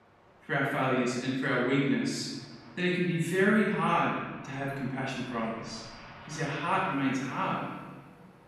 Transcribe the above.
for our failures and for our weakness, then it can be very hard. To have compassion for others because our heart remains hard.